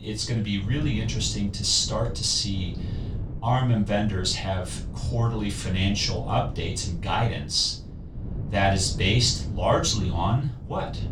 it's going to be really interesting to start to see ARM vendors have quarterly financial updates and guidance that is based largely on what